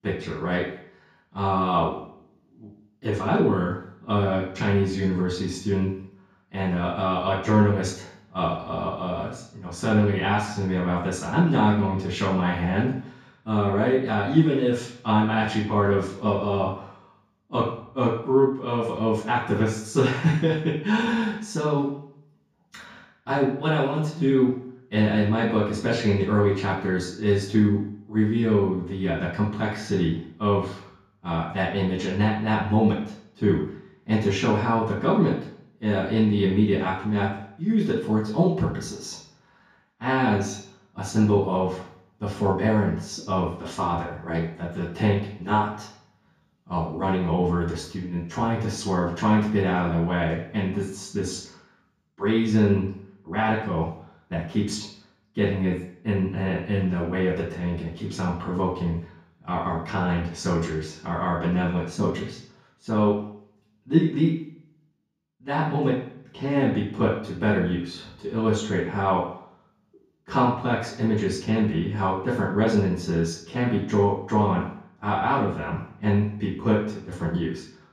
picture right uh, if i were a chinese university student and a, a, a journalist, uh, uh, uh, you know, suddenly asks me about this. I'm not going to show my hand, uh, right? Uh, even if I'm actually part of a, a, a group of, of activists. so, I what I want to do in, in my book, especially in the early chapters, is to reveal the uh, the complexity of uh, that image and that that moment too, and to show how the government. Uh, in the immediate aftermath, used it for its own purposes, as a symbol of the forbearance of the father, right? That the tank not uh, running over the student, trying to swerve, trying to get out of the way, and this this brazen radical that keeps getting it in, in in the way of the tank and keeps on provoking our, our kind soldiers, our, our benevolent soldiers. So the the. That moment can be put to better use to illustrate how complex images can be, how different resonances can be draw, drawn uh, out of them and be put to different use.